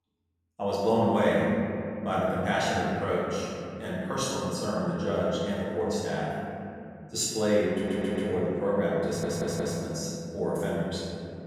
I was blown away by the compassionate approach and personal concern the judge and the court staff displayed toward the program participants or offenders.